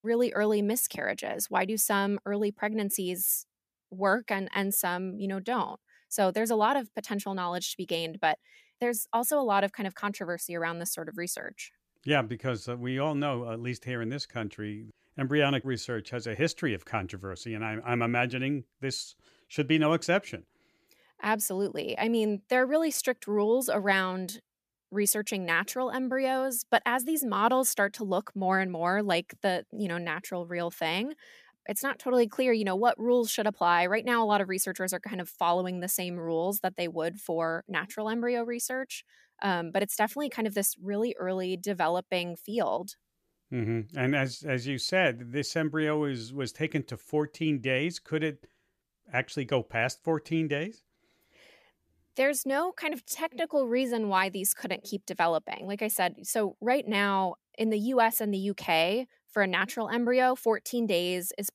really early miscarriages. Why do some early pregnancies work and and some, you know, don't? so there's a lot of potential knowledge to be gained but there's also a lot of kind of controversy around this sort of research yeah because we all know at least here in this country embryonic research has a history of controversy and i'm imagining this should be no exception absolutely i mean there are really strict rules around researching natural embryos but as these models start to look more and more like the you know natural real thing it's not totally clear, you know, what rules should apply right now. A lot of researchers are kind of following the same rules that they would for natural embryo research, um, but it's definitely kind of this really early developing field. Mm-hmm. And as as you said, this embryo is was taken to fourteen days. Could it actually go past fourteen days? There's no kind of technical reason why these couldn't keep developing. Like I said, so right now in the US and the UK for a natural embryo, 14 days is